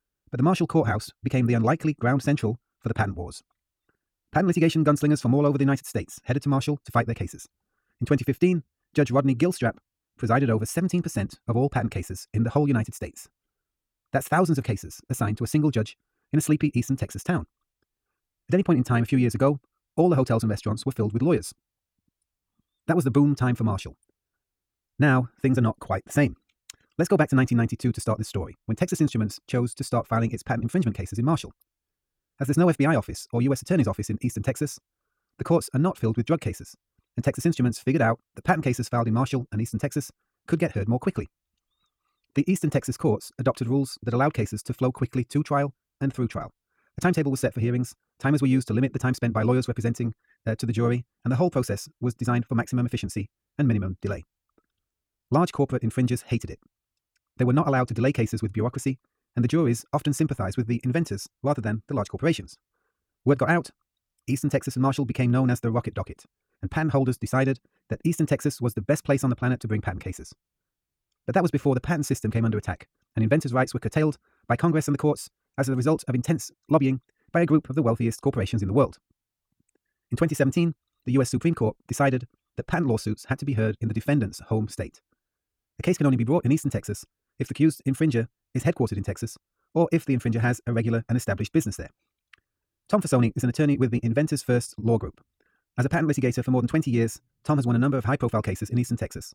But the Marshall Courthouse became the unlikely ground central for the patent wars. Patent litigation gunslingers from all over the United States headed to Marshall to fight their cases. In 2015, Judge Rodney Gilstrap presided over 17% of all patent cases in the whole United States. That's thousands of cases assigned to a single judge in a sleepy eastern Texas town. At any point in time a few years ago, all the hotels and restaurants were filled with lawyers. That was the boom time for Marshall. Now, things are not quite the same. Let's go back to 1992 to start this story, when Texas Instruments chose to start filing its patent infringement cases in Marshall. As there's no FBI office or US Attorney's Office in eastern Texas, the courts are not filled with drug cases, and Texas Instruments figured out that patent cases filed in Marshall and Eastern Texas could get heard more quickly. The Eastern Texas courts adopted rules that allowed cases to flow quickly to trial and through trial. A timetable was set for hearings, timers were used to limit the time spent by lawyers representing uh, to the jury. And the whole process was designed for maximum efficiency and minimum delay. Large corporate infringers hated it. They were not allowed to delay cases with bureaucracy, and the juries often sympathized with the inventors rather than the large corporations. Word got out, Eastern Texas and Marshall became known as the rocket docket, and patent holders decided. That Eastern Texas was the best place on the planet to bring patent cases. But that was before the patent system came under attack and inventors' rights were curtailed by Congress and the courts as a result of intense lobbying by a group of the wealthiest corporations in the world. In 2017, the US Supreme Court decided that patent lawsuits had to be heard in the defendant's home state. A case can only be brought in eastern Texas if the accused infringer is headquartered in Texas or if the infringer has a regular and established business there. Tom Fasoni is an attorney with the Inventors First Law Group. As a patent litigator for more than 20 years, Tom has won a number of high profile cases in eastern Texas